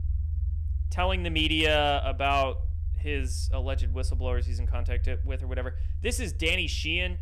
telling the media about his alleged whistleblowers he's in contact with or whatever this is Danny Sheehan.